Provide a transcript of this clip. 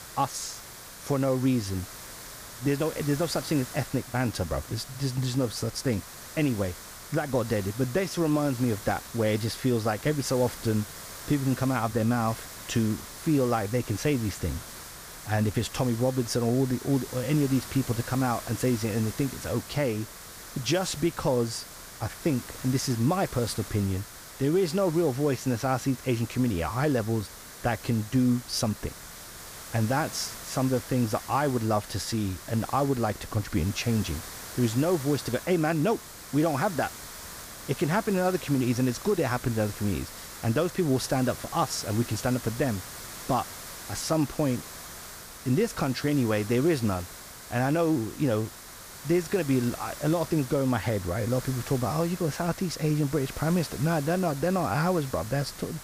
us for no reason there's no there's no such thing as ethnic banter bruv. There's, theres there's no such thing anyway that got dead but this reminds me of that where it just feels like every so often people can come out of their mouth to feel like they can say these things and if it's Tommy Robinson or all the, all the or any of these people to come out and say and they think it's okay just because I think, and this is my personal opinion, there is no real voice in the Southeast Asian community at high levels that can do something. And that's some of the things that I would love to see and I would like to contribute in changing. There is no voice to go, hey man, nope, we don't have that. It can happen in other communities and it's good it happens in other communities. And those people will stand up for us and we can stand up for them. But at some point in this country, anyway, there is none. And I know, you know. There's going to be a lot of things going in my head, right? A lot of people talk about, oh, you have got Southeast Asian British Prime Minister. No, they're not. They're not ours, bro. That's